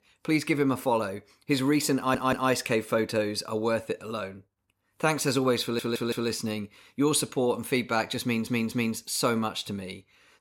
Please give him a follow. His recent ice cave photos are worth it alone. Thanks as always for listening. Your support and feedback just means so much to me.